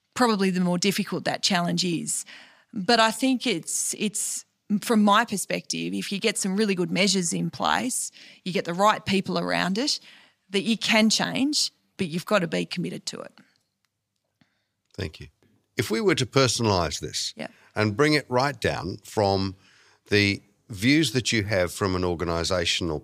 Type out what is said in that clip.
probably the more difficult that challenge is. But I think it's it's from my perspective if you get some really good measures in place you get the right people around it that you can change but you've got to be committed to it thank you if we were to personalize this yeah. and bring it right down from the views that you have from an organizational